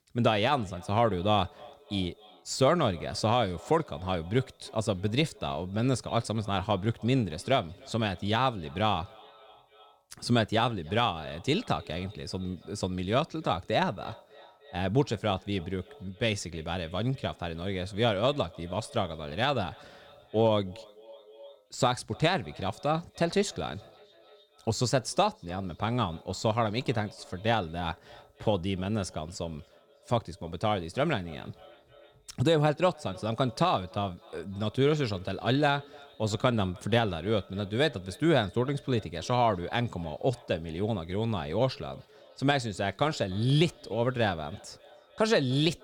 Men da igjen, så har du jo da i Sør-Norge, så har jo folkene har jo brukt Altså bedrifter og mennesker alt sammen sånn her har brukt mindre strøm, som er et jævlig bra som er et jævlig bra tiltak, egentlig. Sånn, sånn miljøtiltak, det er det. Bortsett fra at vi bruker basically bare vannkraft her i Norge, så vi har ødelagt de vassdragene allerede. Og så eksporterer vi krafta til Tyskland. Og så sitter staten igjen med pengene, og så har de ikke tenkt å fordele det på de menneskene som faktisk må betale de strømregningene. Det er jo helt rått, sant? Så de kan ta ut av naturressursene til alle. Og så kan de fordele det ut, men du vet at hvis du er en stortingspolitiker, så har du 1,8 millioner kroner i årslønn, som jeg syns er kanskje litt overdrevent. Kanskje